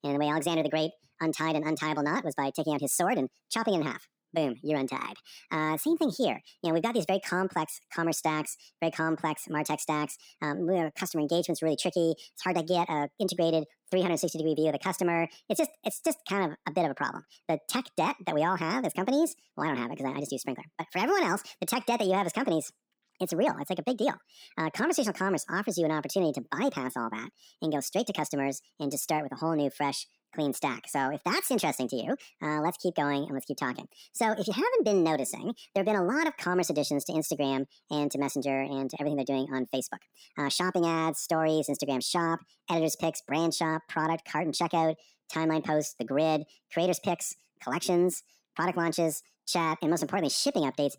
and the way alexander the great untied an untieable knot was by taking out his sword and Chopping it in half, boom, you're untied. Uh, same thing here. you know we've got these very complex commerce stacks, very complex Martech stacks. Um, customer engagements really tricky. It's hard to get an integrated 360 degree view of the customer it's just it's just kind of a bit of a problem. The tech debt that we all have as companies well, I don't have it because I, I just use sprinkler, but for everyone else, the tech debt that you have as companies. It's real. It's like a big deal. Uh, conversational commerce offers you an opportunity to bypass all that and go straight to customers and just start with a whole new, fresh, clean stack. So, if that's interesting to you, uh, let's keep going and let's keep talking. So, if you haven't been noticing, there have been a lot of commerce additions to Instagram and to Messenger and to everything they're doing on Facebook uh, shopping ads, stories, Instagram shop. Editor's picks, brand shop, product, cart and checkout, timeline posts, the grid, creator's picks, collections, product launches, chat, and most importantly, shipping updates